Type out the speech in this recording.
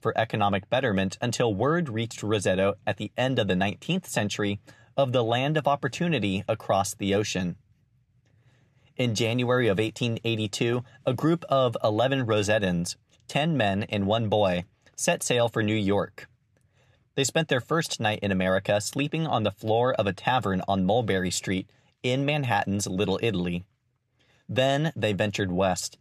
for economic betterment until word reached Rosetto at the end of the 19th century of the land of opportunity across the ocean. In January of 1882, a group of 11 Rosettins, 10 men and one boy, set sail for New York. They spent their first night in America sleeping on the floor of a tavern on Mulberry Street in Manhattan's Little Italy. Then they ventured west,